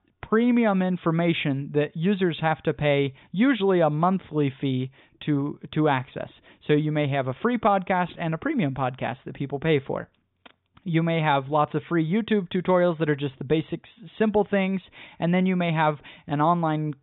premium information that users have to pay usually a monthly fee to to access. So you may have a free podcast and a premium podcast that people pay for you may have lots of free youtube tutorials that are just the basic simple things and then you may have an online